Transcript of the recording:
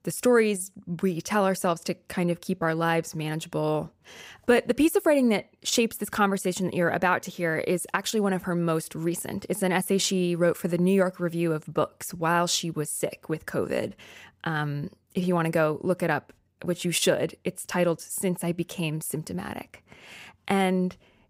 the stories we tell ourselves to kind of keep our lives manageable. But the piece of writing that shapes this conversation that you're about to hear is actually one of her most recent. It's an essay she wrote for the New York Review of Books while she was sick with COVID. Um, if you wanna go look it up, which you should. It's titled Since I Became Symptomatic. And